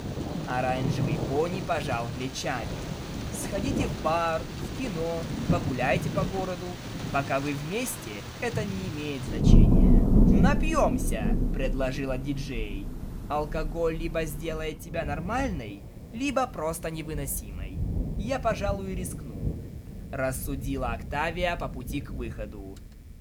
Оранжевый пони пожал плечами. «Сходите в бар, в кино, погуляйте по городу. Пока вы вместе, это не имеет значения». «Напьемся!» — предложила диджей. «Алкоголь либо сделает тебя нормальной, либо просто невыносимой. Я, пожалуй, рискну». Рассудила Октавия по пути к выходу.